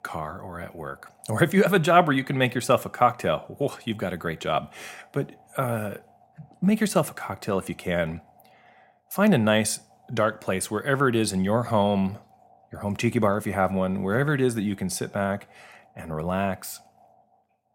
car or at work. or if you have a job where you can make yourself a cocktail. Oh, you've got a great job. but uh, make yourself a cocktail if you can. Find a nice dark place wherever it is in your home, your home tiki bar if you have one, wherever it is that you can sit back and relax.